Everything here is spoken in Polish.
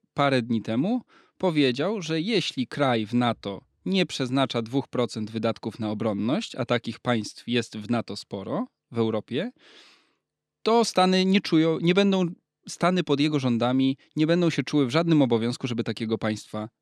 parę dni temu powiedział, że jeśli kraj w NATO nie przeznacza 2% wydatków na obronność, a takich państw jest w NATO sporo w Europie, to stany nie, czują, nie będą stany pod jego rządami, nie będą się czuły w żadnym obowiązku, żeby takiego państwa